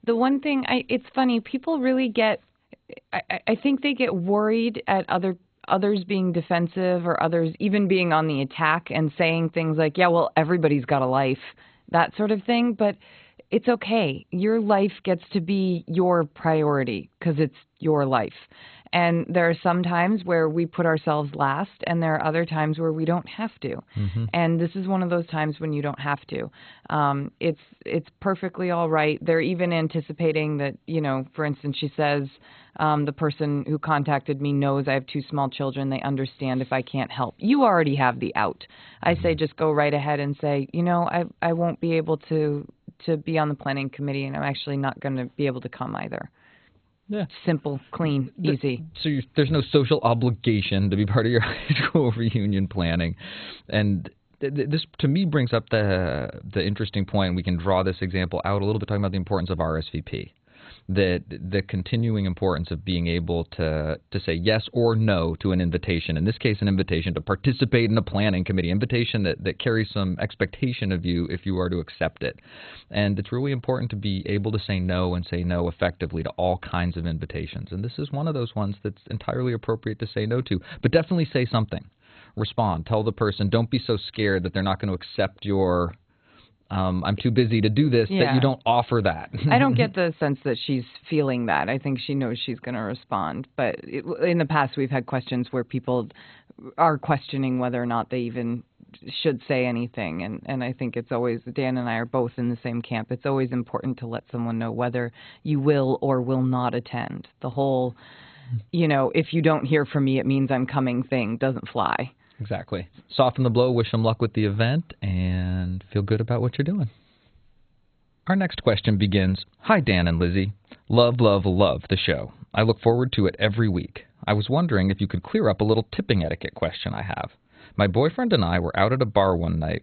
the one thing I it's funny, people really get I, I think they get worried at other others being defensive or others even being on the attack and saying things like, "Yeah, well, everybody's got a life," that sort of thing. But it's okay. Your life gets to be your priority because it's your life and there are some times where we put ourselves last and there are other times where we don't have to mm-hmm. and this is one of those times when you don't have to um, it's, it's perfectly all right they're even anticipating that you know for instance she says um, the person who contacted me knows i have two small children they understand if i can't help you already have the out mm-hmm. i say just go right ahead and say you know I, I won't be able to to be on the planning committee and i'm actually not going to be able to come either yeah. simple clean easy the, so you, there's no social obligation to be part of your high school reunion planning and th- th- this to me brings up the, the interesting point we can draw this example out a little bit talking about the importance of rsvp that the continuing importance of being able to to say yes or no to an invitation, in this case an invitation to participate in a planning committee, invitation that, that carries some expectation of you if you are to accept it. And it's really important to be able to say no and say no effectively to all kinds of invitations. And this is one of those ones that's entirely appropriate to say no to. But definitely say something. Respond. Tell the person, don't be so scared that they're not going to accept your um, I'm too busy to do this. Yeah. That you don't offer that. I don't get the sense that she's feeling that. I think she knows she's going to respond. But it, in the past, we've had questions where people are questioning whether or not they even should say anything. And and I think it's always Dan and I are both in the same camp. It's always important to let someone know whether you will or will not attend. The whole, you know, if you don't hear from me, it means I'm coming. Thing doesn't fly. Exactly, Soften the blow, wish him luck with the event, and feel good about what you're doing. Our next question begins: "Hi, Dan and Lizzie. Love, love, love the show. I look forward to it every week. I was wondering if you could clear up a little tipping etiquette question I have. My boyfriend and I were out at a bar one night